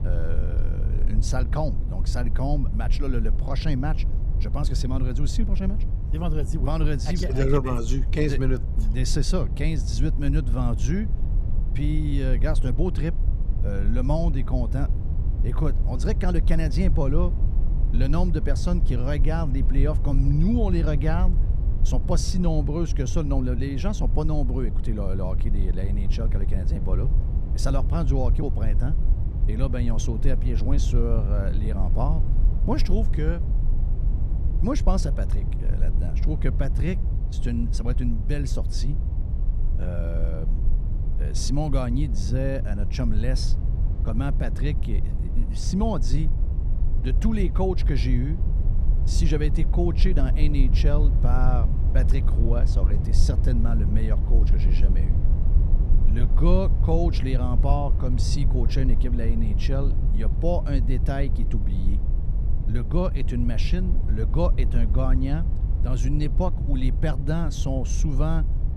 Euh, une salle combe. Donc, salcombe, match-là, le, le prochain match. Je pense que c'est vendredi aussi le prochain match? C'est vendredi, oui. Vendredi. Oui, déjà oui, vendu 15, 15 minutes. Des, c'est ça, 15-18 minutes vendues. Puis euh, regarde, c'est un beau trip. Euh, le monde est content. Écoute, on dirait que quand le Canadien n'est pas là, le nombre de personnes qui regardent les playoffs comme nous, on les regarde sont pas si nombreuses que ça. Le nombre, les gens sont pas nombreux, écoutez là, le hockey de la NHL quand le Canadien n'est pas là. Mais ça leur prend du hockey au printemps. Et là, ben, ils ont sauté à pieds joints sur euh, les remparts. Moi, je trouve que. Moi, je pense à Patrick euh, là-dedans. Je trouve que Patrick, c'est une, ça va être une belle sortie. Euh, Simon Gagné disait à notre chum Les comment Patrick. Simon a dit de tous les coachs que j'ai eus, si j'avais été coaché dans NHL par Patrick Roy, ça aurait été certainement le meilleur coach que j'ai jamais eu. Le gars coach les remparts comme s'il si coachait une équipe de la NHL. Il n'y a pas un détail qui est oublié. Le gars est une machine. Le gars est un gagnant. Dans une époque où les perdants sont souvent